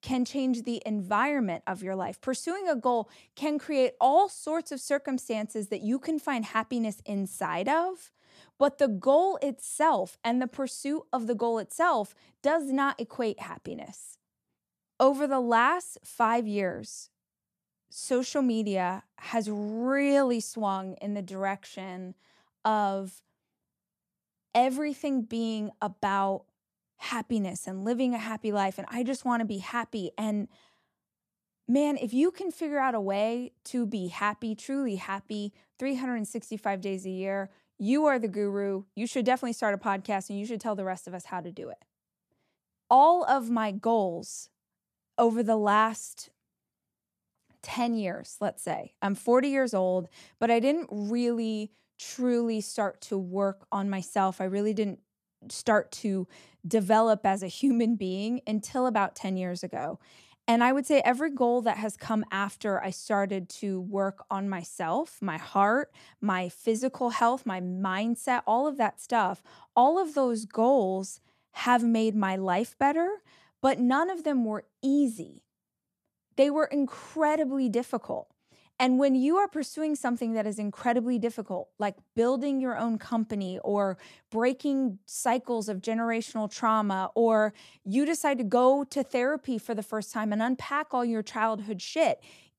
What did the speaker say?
can change the environment of your life. Pursuing a goal can create all sorts of circumstances that you can find happiness inside of. But the goal itself and the pursuit of the goal itself does not equate happiness. Over the last five years, social media has really swung in the direction of everything being about. Happiness and living a happy life. And I just want to be happy. And man, if you can figure out a way to be happy, truly happy, 365 days a year, you are the guru. You should definitely start a podcast and you should tell the rest of us how to do it. All of my goals over the last 10 years, let's say, I'm 40 years old, but I didn't really, truly start to work on myself. I really didn't. Start to develop as a human being until about 10 years ago. And I would say every goal that has come after I started to work on myself, my heart, my physical health, my mindset, all of that stuff, all of those goals have made my life better, but none of them were easy. They were incredibly difficult. And when you are pursuing something that is incredibly difficult, like building your own company or breaking cycles of generational trauma, or you decide to go to therapy for the first time and unpack all your childhood shit,